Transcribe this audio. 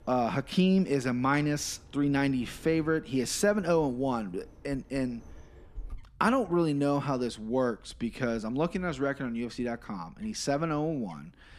Hakeem is a minus 390 favorite. He is 7 0 1 in in. I don't really know how this works because I'm looking at his record on UFC.com and he's seven and one,